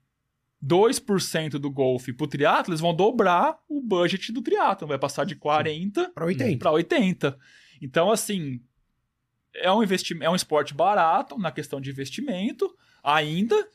2% do golfe pro triatlo, eles vão dobrar o budget do triatlo, Vai passar de 40% para 80. Um, 80%. Então, assim. É um, investi- é um esporte barato na questão de investimento, ainda,